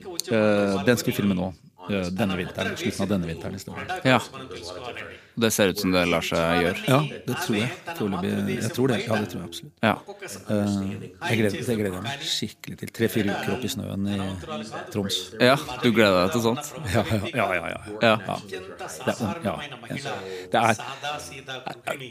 den skal vi filme nå. denne I slutten av denne vinteren isteden. Ja. Det ser ut som det lar seg gjøre. Ja, det tror jeg. Foreløpig. Jeg det. Ja, det, ja. det gleder jeg meg skikkelig til. Tre-fire uker oppe i snøen i Troms. Ja, Du gleder deg til sånt? Ja, ja, ja. Det ja, ja. ja. ja. Det er ja. det er